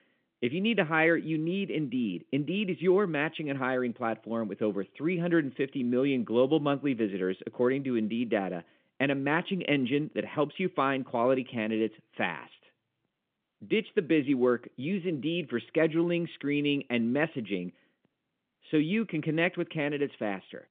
If you need to hire, you need Indeed. Indeed is your matching and hiring platform with over 350 million global monthly visitors, according to Indeed data, and a matching engine that helps you find quality candidates fast. Ditch the busy work, use Indeed for scheduling, screening, and messaging so you can connect with candidates faster.